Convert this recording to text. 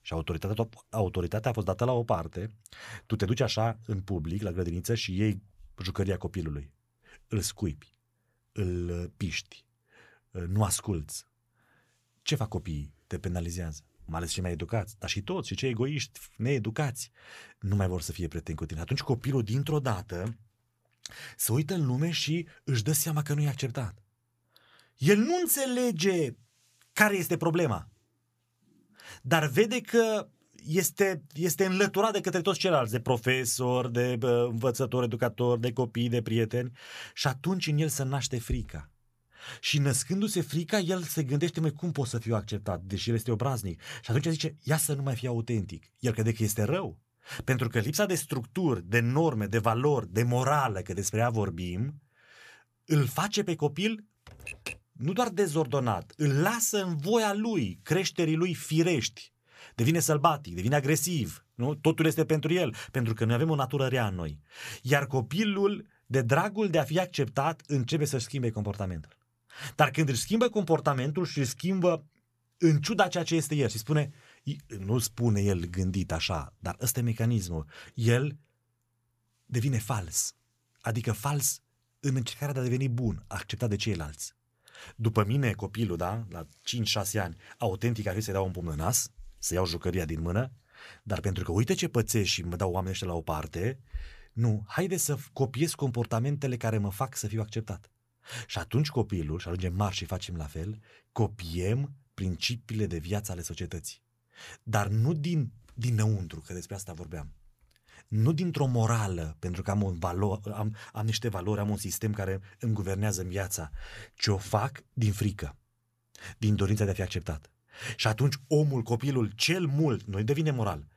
și autoritatea, autoritatea a fost dată la o parte, tu te duci așa în public, la grădiniță și ei jucăria copilului îl scuipi, îl piști, nu asculți. Ce fac copiii? Te penalizează. Mai ales cei mai educați, dar și toți, și cei egoiști, needucați, nu mai vor să fie prieten cu tine. Atunci copilul, dintr-o dată, se uită în lume și își dă seama că nu e acceptat. El nu înțelege care este problema, dar vede că este este înlăturat de către toți ceilalți, de profesori, de învățători, educatori, de copii, de prieteni, și atunci în el se naște frica. Și născându-se frica, el se gândește mai cum pot să fiu acceptat, deși el este obraznic. Și atunci zice, ia să nu mai fie autentic. El crede că este rău, pentru că lipsa de structuri, de norme, de valori, de morală, că despre ea vorbim, îl face pe copil nu doar dezordonat, îl lasă în voia lui, creșterii lui firești devine sălbatic, devine agresiv, nu? totul este pentru el, pentru că noi avem o natură rea în noi. Iar copilul, de dragul de a fi acceptat, începe să-și schimbe comportamentul. Dar când își schimbă comportamentul și își schimbă în ciuda ceea ce este el și spune, nu spune el gândit așa, dar ăsta e mecanismul, el devine fals, adică fals în încercarea de a deveni bun, acceptat de ceilalți. După mine, copilul, da, la 5-6 ani, autentic ar fi să-i dau un pumn în nas, să iau jucăria din mână, dar pentru că uite ce pățesc și mă dau oamenii ăștia la o parte, nu, haide să copiez comportamentele care mă fac să fiu acceptat. Și atunci copilul, și ajungem mari și facem la fel, copiem principiile de viață ale societății. Dar nu din, dinăuntru, că despre asta vorbeam. Nu dintr-o morală, pentru că am, valo- am, am niște valori, am un sistem care îmi guvernează în viața, ci o fac din frică, din dorința de a fi acceptat. Și atunci omul, copilul, cel mult, nu devine moral,